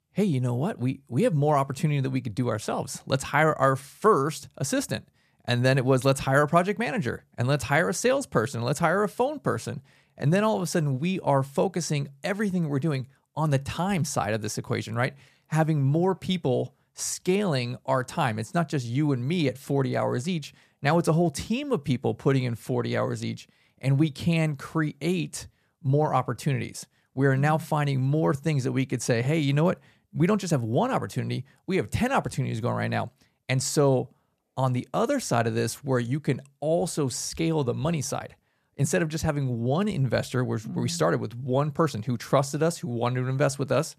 Hey, you know what? We, we have more opportunity that we could do ourselves. Let's hire our first assistant. And then it was let's hire a project manager and let's hire a salesperson, and let's hire a phone person. And then all of a sudden, we are focusing everything we're doing on the time side of this equation, right? Having more people scaling our time. It's not just you and me at 40 hours each. Now it's a whole team of people putting in 40 hours each, and we can create more opportunities. We are now finding more things that we could say, hey, you know what? We don't just have one opportunity, we have 10 opportunities going right now. And so, on the other side of this, where you can also scale the money side, instead of just having one investor, where mm-hmm. we started with one person who trusted us, who wanted to invest with us,